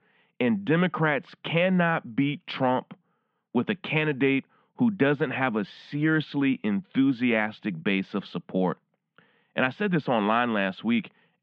And Democrats cannot beat Trump with a candidate who doesn't have a seriously enthusiastic base of support. And I said this online last week.